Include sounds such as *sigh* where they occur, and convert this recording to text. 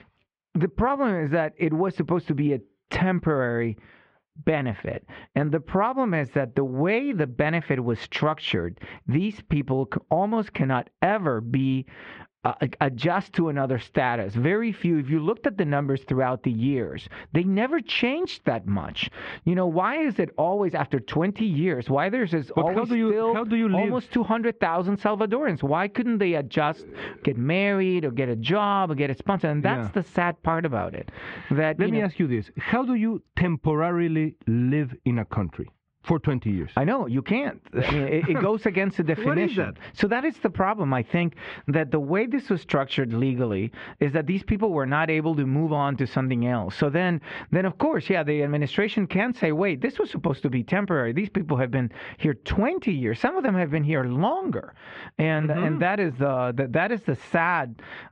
So the problem is that it was supposed to be a temporary. Benefit. And the problem is that the way the benefit was structured, these people almost cannot ever be. Uh, adjust to another status. Very few. If you looked at the numbers throughout the years, they never changed that much. You know why is it always after twenty years? Why there's this always how do you, still how do you almost two hundred thousand Salvadorans? Why couldn't they adjust, get married, or get a job, or get a sponsor? And that's yeah. the sad part about it. That let me know, ask you this: How do you temporarily live in a country? For 20 years. I know, you can't. I mean, *laughs* it goes against the definition. *laughs* what is that? So that is the problem. I think that the way this was structured legally is that these people were not able to move on to something else. So then, then of course, yeah, the administration can say wait, this was supposed to be temporary. These people have been here 20 years, some of them have been here longer and mm-hmm. and that is the, the that is the sad